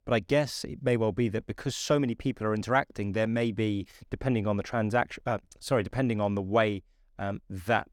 But I guess it may well be that because so many people are interacting, there may be, depending on the transaction, uh, sorry, depending on the way um, that